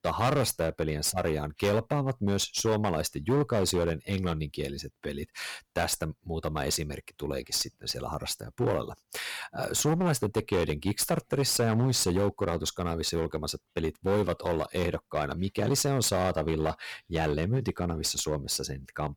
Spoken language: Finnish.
harrastajapelien sarjaan kelpaavat myös suomalaisten julkaisijoiden englanninkieliset pelit. Tästä muutama esimerkki tuleekin sitten siellä harrastajapuolella. Suomalaisten tekijöiden Kickstarterissa ja muissa joukkorahoituskanavissa julkaisemat pelit voivat olla ehdokkaina, mikäli se on saatavilla jälleen myyntikanavissa Suomessa sen